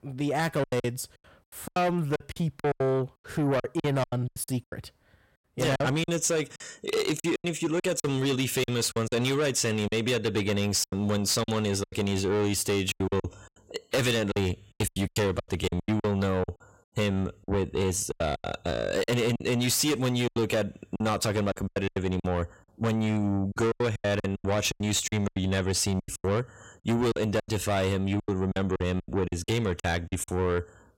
the accolades from the people who are in on the secret. You know? Yeah, I mean it's like if you and if you look at some really famous ones, and you're right, Sandy. Maybe at the beginning, some when someone is like in his early stage, you will evidently, if you care about the game, you will know him with his uh, uh, and and and you see it when you look at not talking about competitive anymore. When you go ahead and watch a new streamer you never seen before, you will identify him. You will remember him with his gamer tag before.